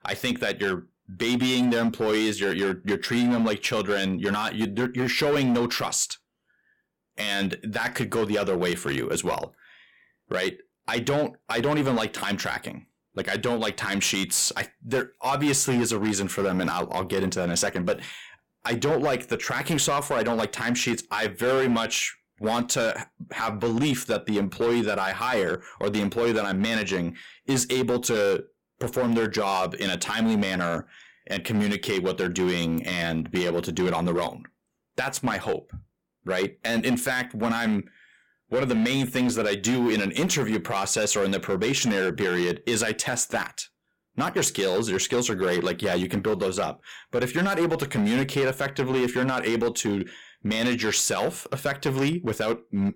I think that you're. Babying their employees, you're, you're you're treating them like children. You're not you're, you're showing no trust, and that could go the other way for you as well, right? I don't I don't even like time tracking. Like I don't like timesheets. I there obviously is a reason for them, and I'll I'll get into that in a second. But I don't like the tracking software. I don't like timesheets. I very much want to have belief that the employee that I hire or the employee that I'm managing is able to perform their job in a timely manner and communicate what they're doing and be able to do it on their own. That's my hope. Right. And in fact, when I'm one of the main things that I do in an interview process or in the probationary period is I test that, not your skills, your skills are great. Like, yeah, you can build those up, but if you're not able to communicate effectively, if you're not able to manage yourself effectively without,